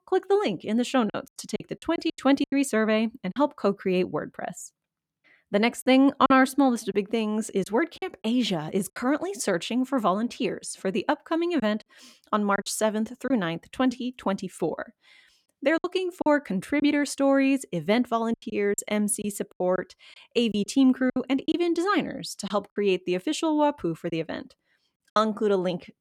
click the link in the show notes to take the 2023 survey and help co create WordPress. The next thing on our small list of big things is WordCamp Asia is currently searching for volunteers for the upcoming event on March 7th through 9th, 2024. They're looking for contributor stories, event volunteers, MC support, AV team crew, and even designers to help create the official WAPU for the event. I'll include a link